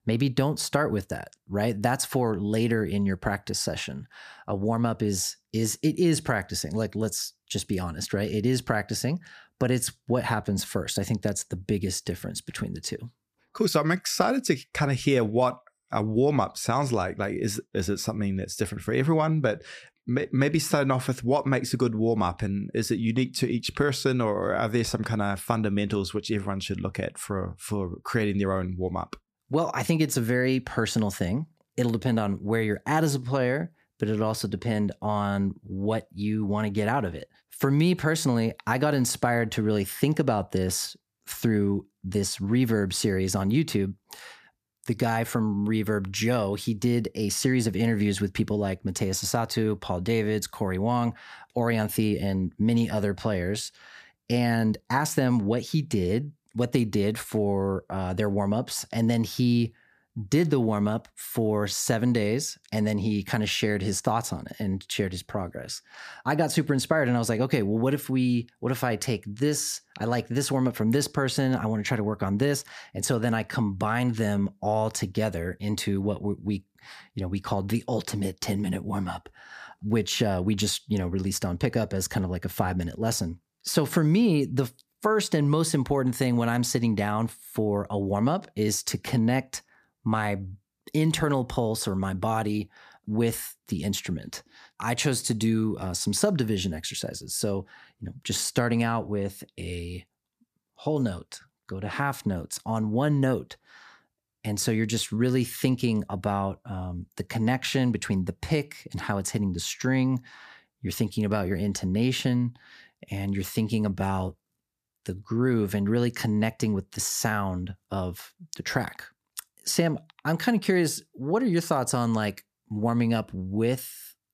maybe don't start with that right that's for later in your practice session a warm up is is it is practicing like let's just be honest right it is practicing but it's what happens first i think that's the biggest difference between the two cool so i'm excited to kind of hear what a warm up sounds like like is, is it something that's different for everyone but maybe starting off with what makes a good warm up and is it unique to each person or are there some kind of fundamentals which everyone should look at for for creating their own warm up well, I think it's a very personal thing. It'll depend on where you're at as a player, but it'll also depend on what you want to get out of it. For me personally, I got inspired to really think about this through this Reverb series on YouTube. The guy from Reverb, Joe, he did a series of interviews with people like Mateus Asatu, Paul Davids, Corey Wong, Orianthi, and many other players and asked them what he did. What they did for uh, their warmups. And then he did the warmup for seven days. And then he kind of shared his thoughts on it and shared his progress. I got super inspired and I was like, okay, well, what if we, what if I take this? I like this warmup from this person. I want to try to work on this. And so then I combined them all together into what we, you know, we called the ultimate 10 minute warmup, which uh, we just, you know, released on pickup as kind of like a five minute lesson. So for me, the, first and most important thing when i'm sitting down for a warm-up is to connect my internal pulse or my body with the instrument i chose to do uh, some subdivision exercises so you know just starting out with a whole note go to half notes on one note and so you're just really thinking about um, the connection between the pick and how it's hitting the string you're thinking about your intonation and you're thinking about the groove and really connecting with the sound of the track sam i'm kind of curious what are your thoughts on like warming up with